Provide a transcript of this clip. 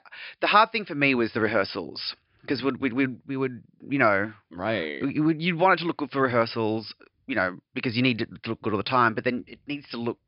the hard thing for me was the rehearsals because we would, you know, right we, you'd want it to look good for rehearsals, you know, because you need to look good all the time, but then it needs to look